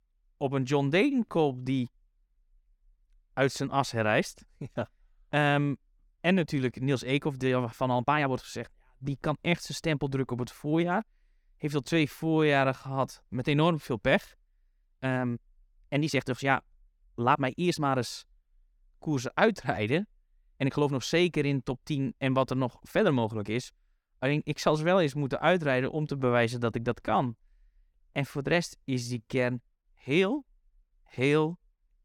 Op een John Dedenkoop die uit zijn as herrijst. Ja. Um, en natuurlijk Niels Eekhoff, die waarvan al een paar jaar wordt gezegd. Die kan echt zijn stempel drukken op het voorjaar. Heeft al twee voorjaren gehad. Met enorm veel pech. Um, en die zegt dus. Ja, laat mij eerst maar eens koersen uitrijden. En ik geloof nog zeker in top 10. En wat er nog verder mogelijk is. Alleen ik zal ze wel eens moeten uitrijden. om te bewijzen dat ik dat kan. En voor de rest is die kern heel, heel,